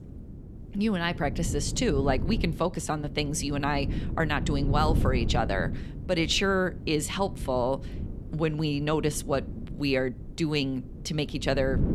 you and I practice this too like we can focus on the things you and I are not doing well for each other, but it sure is helpful when we notice what we are doing to make each other